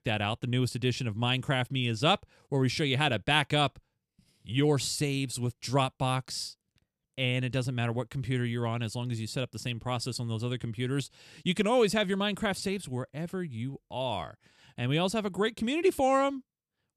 that out the newest edition of minecraft me is up where we show you how to back up your saves with dropbox and it doesn't matter what computer you're on. As long as you set up the same process on those other computers. You can always have your Minecraft saves wherever you are. And we also have a great community forum.